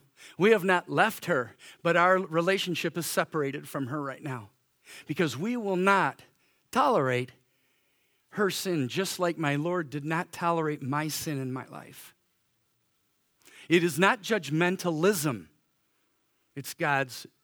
we have not left her, but our relationship is separated from her right now because we will not tolerate her sin just like my Lord did not tolerate my sin in my life. It is not judgmentalism, it's God's